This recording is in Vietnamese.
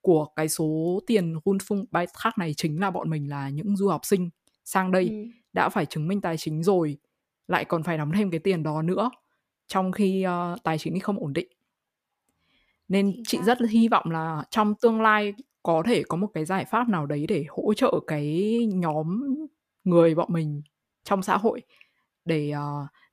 của cái số tiền hun phung bay khác này chính là bọn mình là những du học sinh sang đây ừ. đã phải chứng minh tài chính rồi lại còn phải đóng thêm cái tiền đó nữa trong khi uh, tài chính thì không ổn định nên chị rất là hy vọng là Trong tương lai có thể có một cái giải pháp nào đấy Để hỗ trợ cái nhóm Người bọn mình Trong xã hội Để uh,